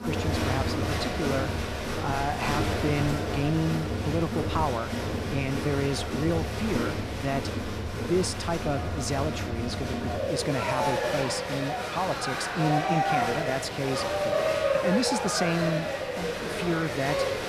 perhaps in particular uh, have been gaining political power and there is real fear that this type of zealotry is going to be is going to have a place in politics in in canada that's kay's fear and this is the same fear that